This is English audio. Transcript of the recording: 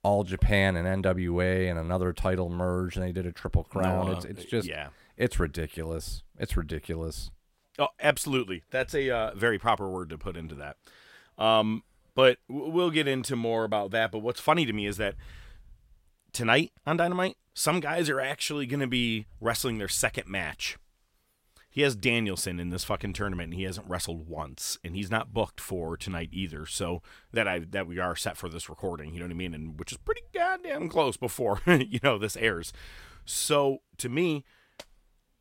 All Japan and NWA and another title merged and they did a triple crown. Uh, it's, it's just, yeah. it's ridiculous. It's ridiculous. Oh, absolutely. That's a uh, very proper word to put into that. Um But we'll get into more about that. But what's funny to me is that. Tonight on Dynamite, some guys are actually gonna be wrestling their second match. He has Danielson in this fucking tournament and he hasn't wrestled once, and he's not booked for tonight either. So that I that we are set for this recording, you know what I mean, and which is pretty goddamn close before, you know, this airs. So to me,